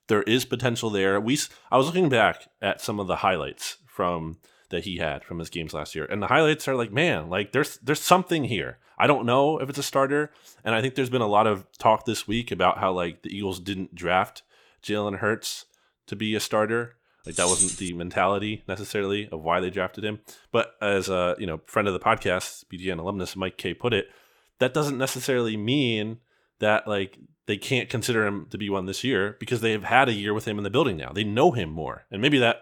there is potential there. We I was looking back at some of the highlights from. That he had from his games last year, and the highlights are like, man, like there's there's something here. I don't know if it's a starter, and I think there's been a lot of talk this week about how like the Eagles didn't draft Jalen Hurts to be a starter, like that wasn't the mentality necessarily of why they drafted him. But as a you know friend of the podcast, BGN alumnus Mike K put it, that doesn't necessarily mean that like they can't consider him to be one this year because they've had a year with him in the building. Now they know him more and maybe that